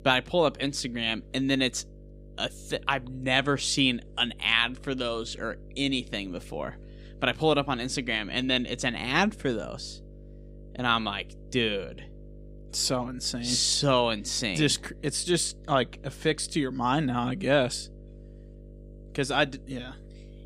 But I pull up Instagram, and then it's – th- I've never seen an ad for those or anything before. But I pull it up on Instagram, and then it's an ad for those, and I'm like, dude so insane so insane just, it's just like affixed to your mind now i guess cuz i d- yeah